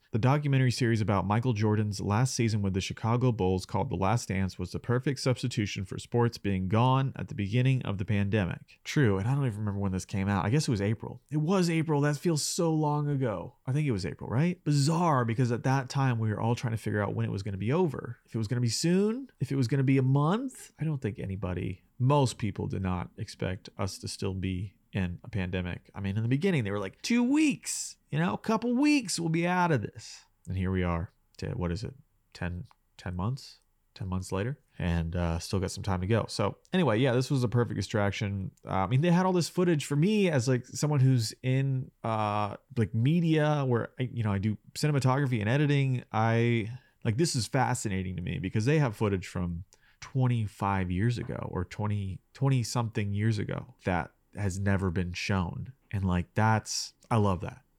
The documentary series about Michael Jordan's last season with the Chicago Bulls called The Last Dance was the perfect substitution for sports being gone at the beginning of the pandemic. True. And I don't even remember when this came out. I guess it was April. It was April. That feels so long ago. I think it was April, right? Bizarre because at that time we were all trying to figure out when it was going to be over. If it was going to be soon, if it was going to be a month. I don't think anybody, most people did not expect us to still be. In a pandemic. I mean, in the beginning, they were like, two weeks, you know, a couple weeks, we'll be out of this. And here we are to, what is it, 10, 10 months, 10 months later, and uh, still got some time to go. So anyway, yeah, this was a perfect distraction. Uh, I mean, they had all this footage for me as like someone who's in uh, like media where, I, you know, I do cinematography and editing. I like this is fascinating to me because they have footage from 25 years ago or 20, 20 something years ago that has never been shown. And like that's I love that.